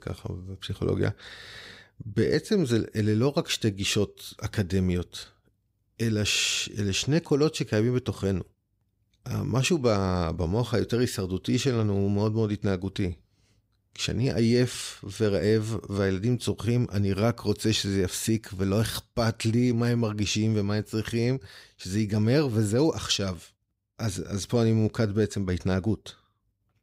ככה, בפסיכולוגיה, בעצם זה, אלה לא רק שתי גישות אקדמיות. אל הש... אלה שני קולות שקיימים בתוכנו. משהו במוח היותר הישרדותי שלנו הוא מאוד מאוד התנהגותי. כשאני עייף ורעב והילדים צורכים, אני רק רוצה שזה יפסיק ולא אכפת לי מה הם מרגישים ומה הם צריכים, שזה ייגמר וזהו עכשיו. אז, אז פה אני מוקד בעצם בהתנהגות.